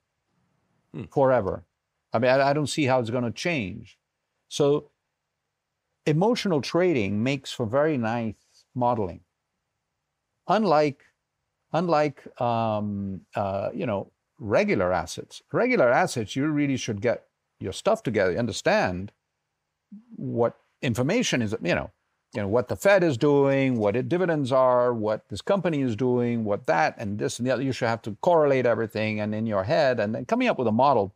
hmm. forever. I mean I, I don't see how it's gonna change. So emotional trading makes for very nice modeling. Unlike unlike um, uh, you know regular assets. Regular assets you really should get your stuff together, understand what information is, you know. You know, what the Fed is doing, what it dividends are, what this company is doing, what that and this and the other. You should have to correlate everything and in your head, and then coming up with a model